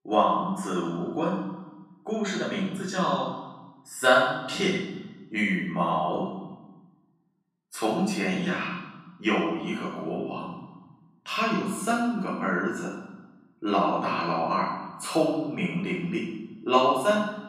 王子无关。故事的名字叫《三片羽毛》。从前呀，有一个国王，他有三个儿子，老大、老二聪明伶俐，老三